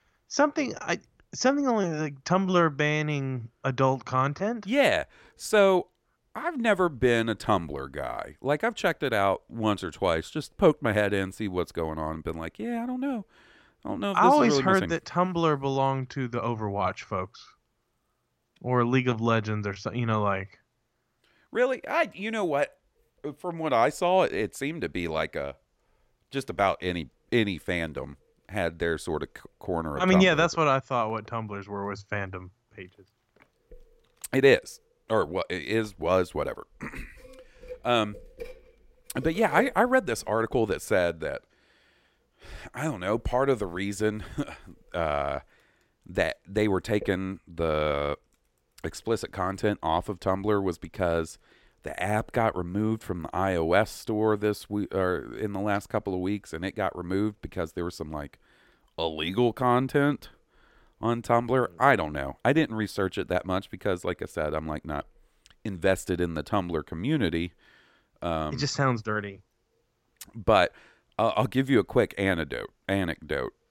Something, I something only like, like Tumblr banning adult content. Yeah. So I've never been a Tumblr guy. Like I've checked it out once or twice, just poked my head in see what's going on, and been like, yeah, I don't know. I, don't know if this I always is really heard missing. that tumblr belonged to the overwatch folks or league of legends or something you know like really i you know what from what i saw it, it seemed to be like a, just about any any fandom had their sort of c- corner of i mean tumblr, yeah that's but. what i thought what Tumblrs were was fandom pages it is or what well, it is was whatever um but yeah i i read this article that said that i don't know part of the reason uh, that they were taking the explicit content off of tumblr was because the app got removed from the ios store this we or in the last couple of weeks and it got removed because there was some like illegal content on tumblr i don't know i didn't research it that much because like i said i'm like not invested in the tumblr community um, it just sounds dirty but I'll give you a quick anecdote, anecdote.